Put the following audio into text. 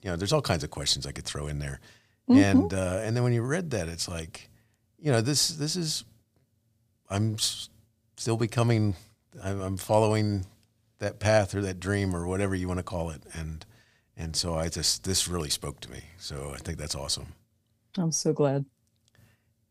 you know, there's all kinds of questions I could throw in there, mm-hmm. and uh, and then when you read that, it's like, you know, this, this is I'm still becoming, I'm following that path or that dream or whatever you want to call it, and and so I just this really spoke to me. So I think that's awesome. I'm so glad.